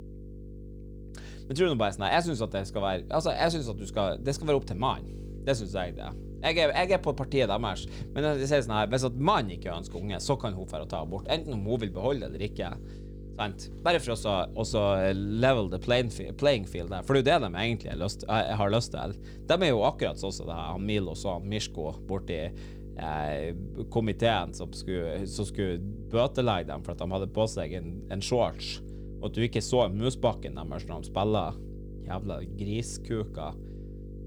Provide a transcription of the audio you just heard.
Men tror du nå bare sånn her Jeg syns at det skal være opp til mannen. Det, det syns jeg det. Jeg er, jeg er på partiet deres. Men jeg sånn her, hvis mann ikke ønsker unge, så kan hun ta abort. Bare for å så, også level the playing field her, for det er jo det de egentlig er lyst, er, har lyst til. De er jo akkurat sånn som da og han Mishko borti eh, komiteen som skulle, som skulle bøtelegge dem for at de hadde på seg en, en shorts, og at du ikke så musbakken deres når de spiller jævla griskuker